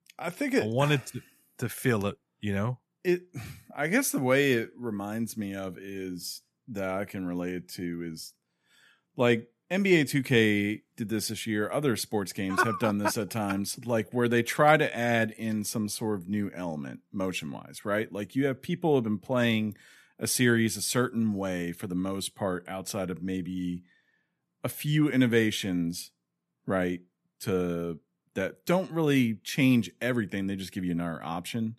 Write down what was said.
I think it, I wanted to, to feel it. You know, it. I guess the way it reminds me of is that I can relate it to is like nba 2k did this this year other sports games have done this at times like where they try to add in some sort of new element motion wise right like you have people who have been playing a series a certain way for the most part outside of maybe a few innovations right to that don't really change everything they just give you another option